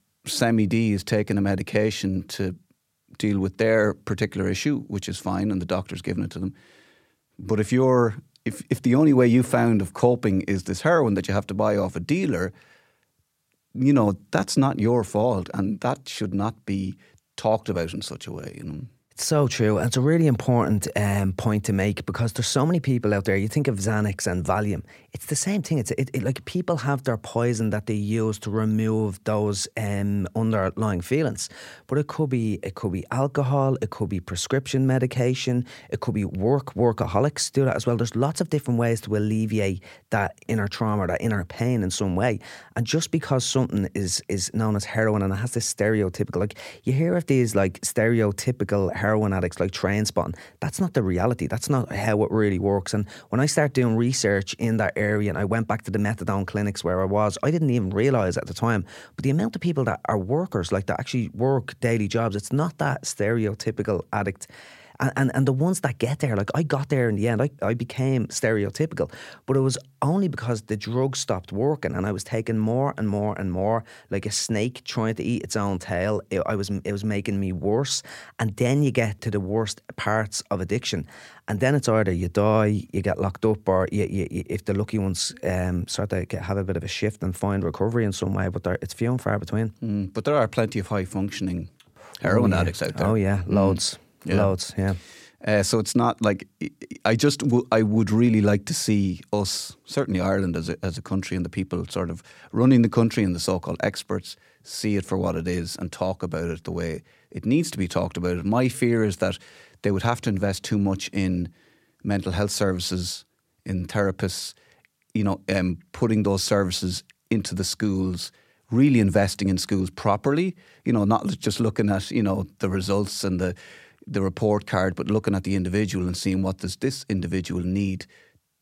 semi D is taking a medication to deal with their particular issue, which is fine, and the doctor's giving it to them. But if you're if if the only way you found of coping is this heroin that you have to buy off a dealer you know that's not your fault and that should not be talked about in such a way you know so true and it's a really important um, point to make because there's so many people out there you think of Xanax and Valium it's the same thing it's it, it, like people have their poison that they use to remove those um, underlying feelings but it could be it could be alcohol it could be prescription medication it could be work workaholics do that as well there's lots of different ways to alleviate that inner trauma that inner pain in some way and just because something is is known as heroin and it has this stereotypical like you hear of these like stereotypical heroin addicts like Trainspotting that's not the reality that's not how it really works and when i started doing research in that area and i went back to the methadone clinics where i was i didn't even realize at the time but the amount of people that are workers like that actually work daily jobs it's not that stereotypical addict and, and, and the ones that get there, like I got there in the end, I, I became stereotypical. But it was only because the drug stopped working, and I was taking more and more and more, like a snake trying to eat its own tail. It, I was it was making me worse. And then you get to the worst parts of addiction, and then it's either you die, you get locked up, or you, you, if the lucky ones um, start to get, have a bit of a shift and find recovery in some way, but it's few and far between. Mm, but there are plenty of high functioning heroin oh, yeah. addicts out there. Oh yeah, loads. Mm. Yeah. loads yeah. Uh, so it's not like I just w- I would really like to see us certainly Ireland as a, as a country and the people sort of running the country and the so called experts see it for what it is and talk about it the way it needs to be talked about my fear is that they would have to invest too much in mental health services in therapists you know um, putting those services into the schools really investing in schools properly you know not just looking at you know the results and the the report card but looking at the individual and seeing what does this individual need